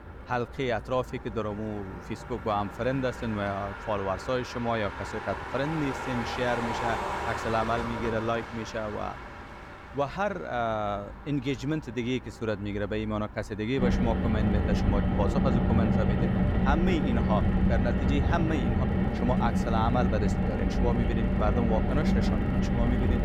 حلقه اطرافی که در مو فیسبوک با هم فرند هستن و فالوورس شما یا کسی که تو فرند نیستین شیر میشه عکس عمل میگیره لایک میشه و و هر انگیجمنت دیگه که صورت میگیره به ایمان کسی دیگه به شما کامنت میده شما پاسخ از کامنت را میدین همه اینها در نتیجه همه اینها شما عکس عمل بدست میارین شما میبینین که مردم واکنش نشان میده شما میبینین